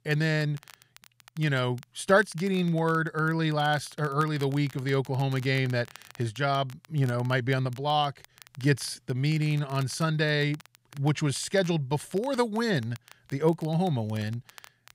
and then. You know, starts getting word early last or early the week of the Oklahoma game that his job, you know, might be on the block. Gets the meeting on Sunday, which was scheduled before the win, the Oklahoma win,